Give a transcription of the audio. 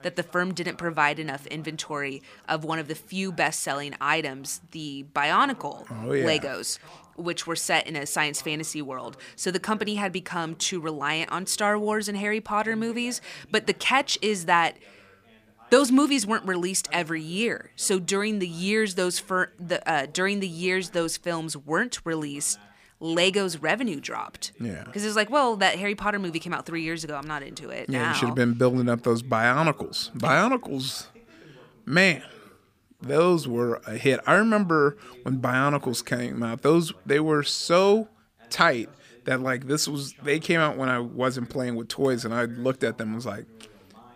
that the firm didn't provide enough inventory of one of the few best selling items, the Bionicle oh, yeah. Legos, which were set in a science fantasy world. So the company had become too reliant on Star Wars and Harry Potter movies. But the catch is that. Those movies weren't released every year. So during the years those fir- the uh, during the years those films weren't released, Lego's revenue dropped. Yeah. Cuz it's like, well, that Harry Potter movie came out 3 years ago. I'm not into it Yeah, now. You should have been building up those bionicles. Bionicles. Yeah. Man, those were a hit. I remember when bionicles came out. Those they were so tight that like this was they came out when I wasn't playing with toys and I looked at them and was like,